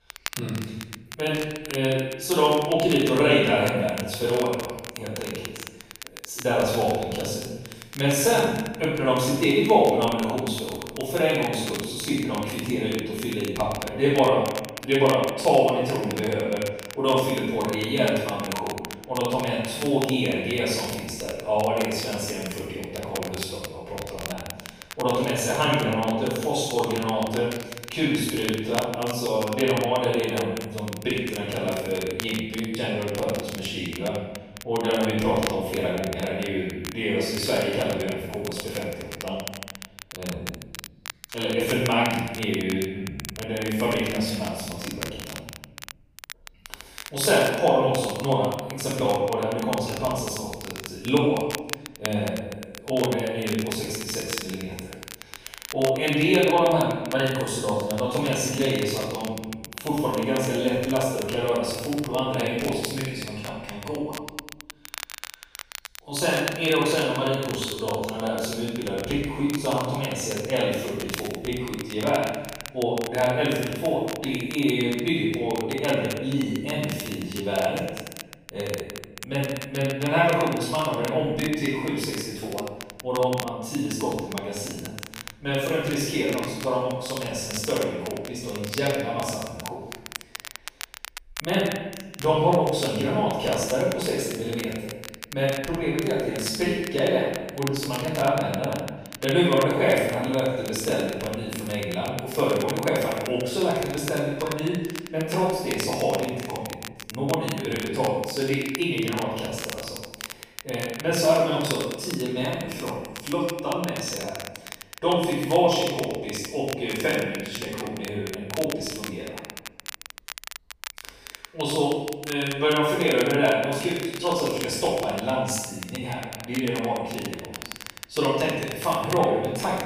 Men eh, så de åker dit och rejdar hemvärnets förråd va? helt enkelt. Deras vapenkassun. Men sen öppnar de sitt eget vapen och och för en gångs skull så slipper de kvittera ut och fylla i papper. Det är, bara, det är bara ta vad ni tror ni behöver och de fyller på rejält med ammunition. Och de tar med två GRG som finns där. Ja, det är svenska M48 Carl-Gustaf jag pratar om här. Och de tar med sig handgranater, fosforgranater, kulspruta. Alltså det de har där det är den som britterna kallar för Jimpy, General Purpose Machine Gun. Och den har vi pratat om flera gånger Det är ju, det är alltså, i Sverige kallar vi den för KSP-58. Mm. Eller FN MAG är ju, den är ju Fabrik National som har tillverkat den. Och sen har de också några exemplar av det amerikanska pansarskottet Law. Och den är ju på 66 mm. Och en del av de här marinkorssoldaterna, de tar med sig grejer så att de fortfarande är ganska lätt lastade och kan röra sig fort och andra hänger på sig så mycket så de knappt kan gå. Och sen är det också en av marinkurssoldaterna där som utbildar prickskytt så han tar med sig ett L-42 prickskyttgevär. Och det här L-42 det är, bygger på det äldre Lee enfield geväret men, men den här versionen som han har den är ombyggd till 762 och då har man 10 skott i magasinet. Men för att inte riskera något så tar de också med sig en sterling k och en jävla massa ammunition. Men de har också en granatkastare på 60 mm. Men problemet är att det är en spricka i den och så man kan inte använda den. Den nuvarande chefen hade lagt en beställning på en ny från England och föregående chef hade också lagt en beställning på en ny. Men trots det så har det inte kommit någon ny överhuvudtaget, så det är ingen granatkastare alltså. Men så hade man också tio män från flottan med sig här. De fick varsin kopist och fem minuters lektion i hur en kopist fungerar. Och så börjar de fundera över det där, de ska trots allt försöka stoppa en landstigning här, va? det är det de har att kriga mot. Så de tänkte, fan hur har vi det med